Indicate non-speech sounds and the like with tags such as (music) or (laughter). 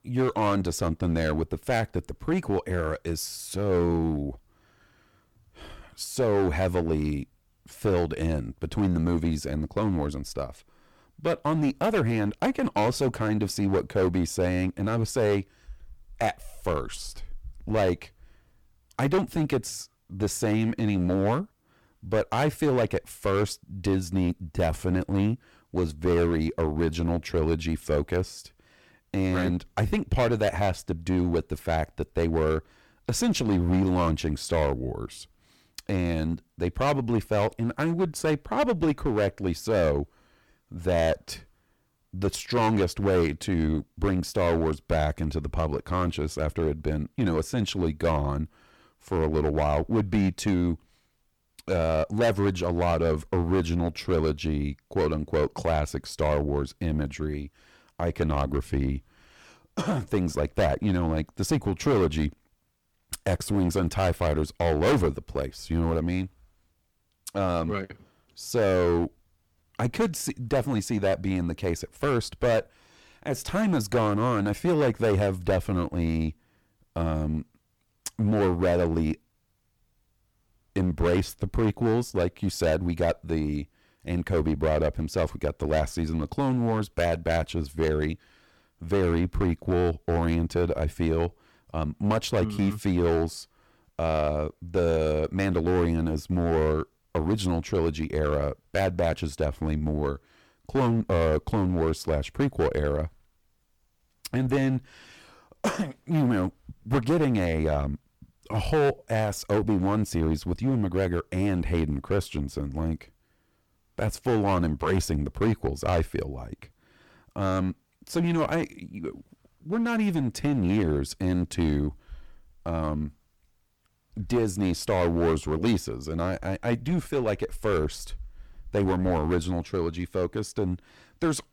you're on to something there with the fact that the prequel era is so so heavily filled in between the movies and the clone wars and stuff but on the other hand, I can also kind of see what Kobe's saying. And I would say, at first, like, I don't think it's the same anymore. But I feel like at first, Disney definitely was very original trilogy focused. And right. I think part of that has to do with the fact that they were essentially relaunching Star Wars. And they probably felt, and I would say, probably correctly so. That the strongest way to bring Star Wars back into the public conscious after it had been, you know, essentially gone for a little while would be to uh, leverage a lot of original trilogy, quote unquote, classic Star Wars imagery, iconography, (clears throat) things like that. You know, like the sequel trilogy, X Wings and TIE Fighters all over the place. You know what I mean? Um, right. So. I could see, definitely see that being the case at first, but as time has gone on, I feel like they have definitely um, more readily embraced the prequels. Like you said, we got the and Kobe brought up himself. We got the last season, the Clone Wars, Bad Batch is very, very prequel oriented. I feel um, much like mm-hmm. he feels, uh, the Mandalorian is more. Original trilogy era, Bad Batch is definitely more Clone uh, Clone Wars slash prequel era, and then you know we're getting a um, a whole ass Obi-Wan series with Ewan McGregor and Hayden Christensen. Like that's full on embracing the prequels. I feel like um, so you know I we're not even ten years into um disney star wars releases and I, I i do feel like at first they were more original trilogy focused and there's